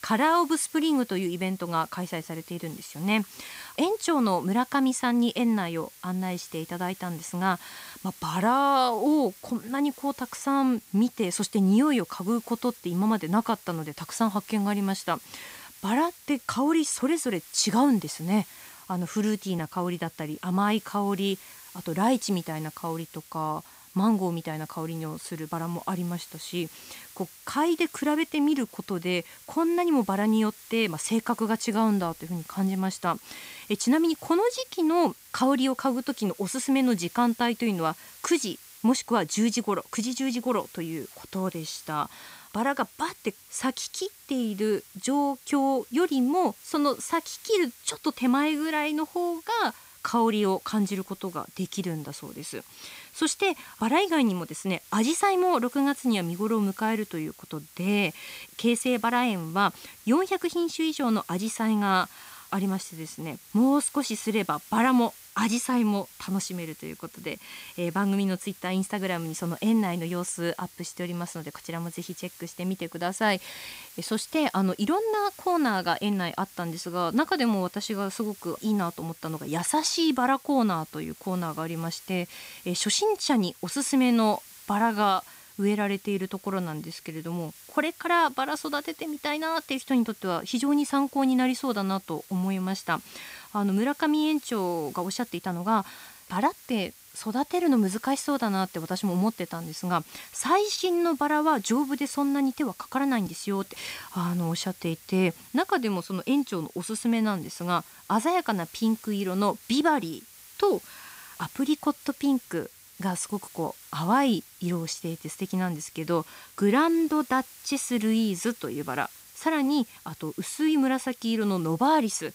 カラー・オブ・スプリング」というイベントが開催されているんですよね。園長の村上さんに園内を案内していただいたんですが、まあ、バラをこんなにこうたくさん見てそして匂いを嗅ぐことって今までなかったのでたくさん発見がありました。バラって香りそれぞれ違うんですね。あのフルーティーな香りだったり甘い香り、あとライチみたいな香りとかマンゴーみたいな香りにするバラもありましたし、こう、嗅いで比べてみることでこんなにもバラによって、まあ、性格が違うんだというふうに感じましたえ。ちなみにこの時期の香りを嗅ぐ時のおすすめの時間帯というのは9時。もしくは10時頃九9時10時頃ということでした。バラがバッて咲き切っている状況よりも、その咲き切るちょっと手前ぐらいの方が香りを感じることができるんだそうです。そして、バラ以外にもですね、アジサイも6月には見ごろを迎えるということで、京成バラ園は400品種以上のアジサイがありましてですね、もう少しすればバラも、紫陽花も楽しめるとということで、えー、番組のツイッターインスタグラムにその園内の様子アップしておりますのでこちらも是非チェックしてみてくださいそしてあのいろんなコーナーが園内あったんですが中でも私がすごくいいなと思ったのが「優しいバラコーナー」というコーナーがありまして、えー、初心者におすすめのバラが植えられているところなんですけれどもこれからバラ育ててみたいなっていう人にとっては非常に参考になりそうだなと思いましたあの村上園長がおっしゃっていたのがバラって育てるの難しそうだなって私も思ってたんですが最新のバラは丈夫でそんなに手はかからないんですよってあのおっしゃっていて中でもその園長のおすすめなんですが鮮やかなピンク色のビバリーとアプリコットピンクがすごくこう淡い色をしていて素敵なんですけどグランドダッチスルイーズというバラさらにあと薄い紫色のノバーリス